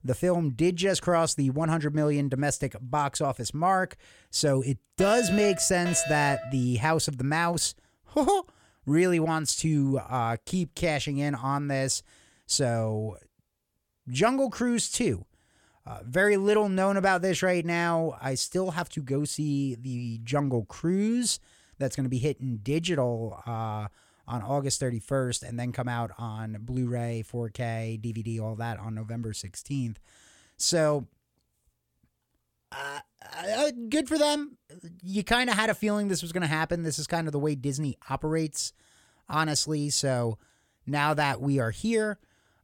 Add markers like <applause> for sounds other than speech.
The film did just cross the 100 million domestic box office mark. So it does make sense that the House of the Mouse. <laughs> Really wants to uh, keep cashing in on this. So, Jungle Cruise 2. Uh, very little known about this right now. I still have to go see the Jungle Cruise that's going to be hitting digital uh, on August 31st. And then come out on Blu-ray, 4K, DVD, all that on November 16th. So, uh... Uh, good for them. You kind of had a feeling this was going to happen. This is kind of the way Disney operates, honestly. So now that we are here,